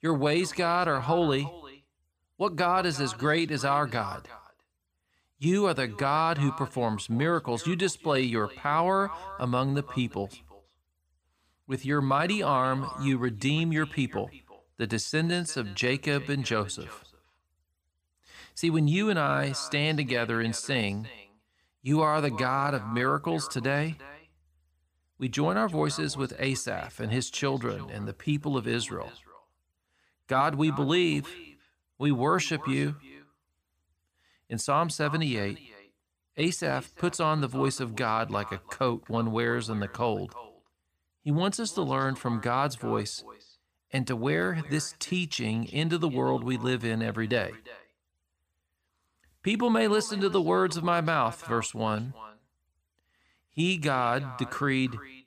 "Your ways, God, are holy. What God is as great as our God? You are the God who performs miracles. You display your power among the peoples. With your mighty arm, you redeem your people, the descendants of Jacob and Joseph. See, when you and I stand together and sing, You are the God of miracles today, we join our voices with Asaph and his children and the people of Israel. God, we believe, we worship you in psalm 78 asaph puts on the voice of god like a coat one wears in the cold he wants us to learn from god's voice and to wear this teaching into the world we live in every day. people may listen to the words of my mouth verse one he god decreed